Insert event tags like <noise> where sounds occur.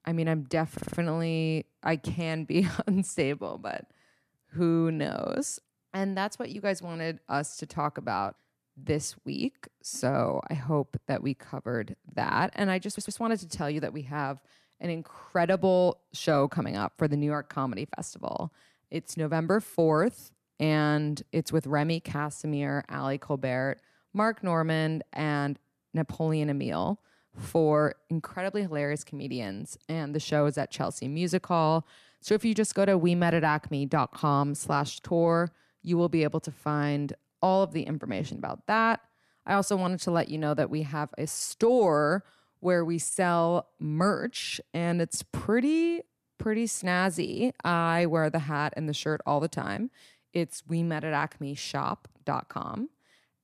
I mean, I'm definitely I can be <laughs> unstable, but who knows? And that's what you guys wanted us to talk about this week so i hope that we covered that and i just wanted to tell you that we have an incredible show coming up for the new york comedy festival it's november 4th and it's with remy casimir ali colbert mark norman and napoleon emile for incredibly hilarious comedians and the show is at chelsea music hall so if you just go to we met acme.com slash tour you will be able to find all of the information about that. I also wanted to let you know that we have a store where we sell merch and it's pretty, pretty snazzy. I wear the hat and the shirt all the time. It's we met at acmeshop.com.